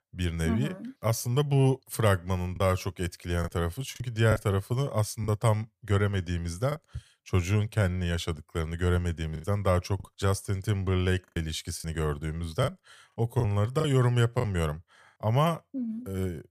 Bir nevi uh-huh. aslında bu fragmanın daha çok etkileyen tarafı çünkü diğer tarafını aslında tam göremediğimizden çocuğun kendini yaşadıklarını göremediğimizden daha çok Justin Timberlake ile ilişkisini gördüğümüzden o konuları da yorum yapamıyorum ama